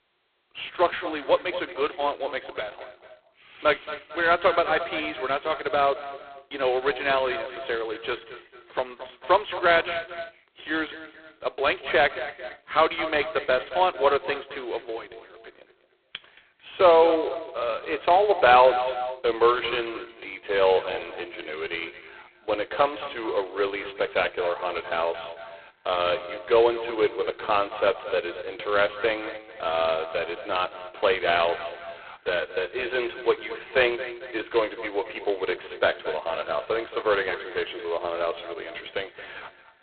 structurally, what makes a good haunt, what makes a bad haunt. Like we're not talking about IPs. We're not talking about you know originality necessarily. Just from from scratch. Here's a blank check. How do you make the best haunt? What are things to avoid in your opinion? So uh, it's all about. Immersion, detail, and ingenuity. When it comes to a really spectacular haunted house, uh, you go into it with a concept that is interesting, uh, that is not played out, that that isn't what you think is going to be what people would expect with a haunted house. I think subverting expectations with a haunted house is really interesting.